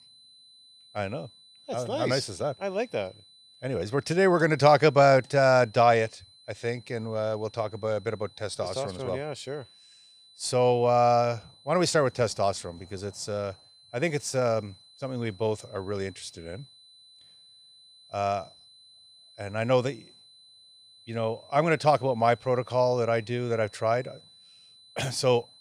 I know. That's how, nice. How nice is that? I like that. Anyways, we today we're going to talk about uh, diet, I think, and uh, we'll talk about a bit about testosterone, testosterone as well. Yeah, sure. So uh why don't we start with testosterone because it's uh I think it's um, something we both are really interested in. Uh, and I know that you know I'm going to talk about my protocol that I do that I've tried. So